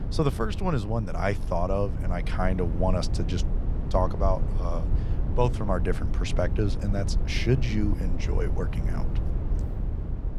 so the first one is one that i thought of and i kind of want us to just talk about uh, both from our different perspectives and that's should you enjoy working out